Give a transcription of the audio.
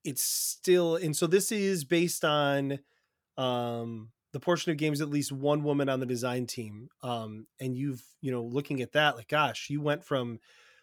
it's still and so this is based on um the Portion of games at least one woman on the design team. Um, and you've you know, looking at that, like, gosh, you went from